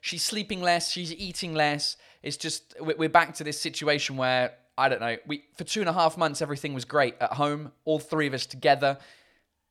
she's sleeping less she's eating less it's just we're back to this situation where i don't know we for two and a half months everything was great at home all three of us together